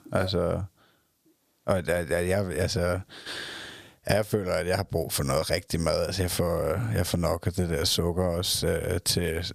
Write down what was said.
Altså, og Jeg, jeg altså, jeg føler, at jeg har brug for noget rigtig mad. Altså, jeg, får, jeg får nok af det der sukker også øh, til